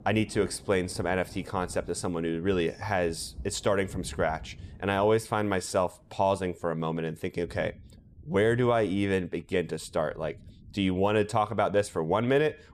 I need to explain some NFT concept to someone who really has it's starting from scratch, and I always find myself pausing for a moment and thinking, okay, where do I even begin to start? Like, do you want to talk about this for one minute,